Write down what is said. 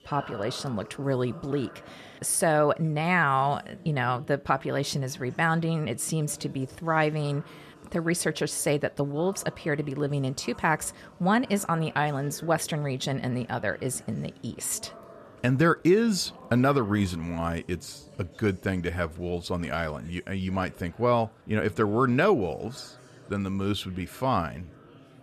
population looked really bleak, so now you know the population is rebounding, it seems to be thriving. The researchers say that the wolves appear to be living in two packs. One is on the island's western region, and the other is in the east. And there is another reason why it's a good thing to have wolves on the island. You you might think, well, you know, if there were no wolves, then the moose would be fine.